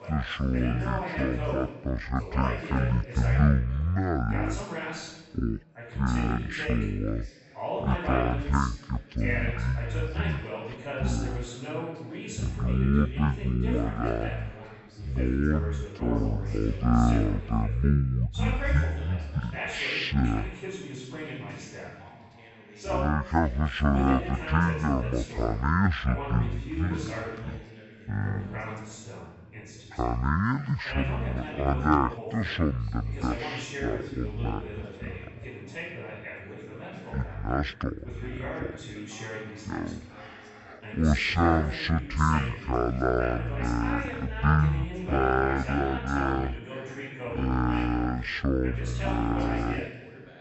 så liksom att man ska tänka lite lugnare och så. Utan han tänker för ivrigt. Och då begår han någon form av övermod och hybris. Han är kanske så övertygad om att han är så duglig. Mm. Och han, är liksom, han räknas som den bästa av människorna. I den här staden i alla fall. Ja. Och sen så tillkallar han budbärare som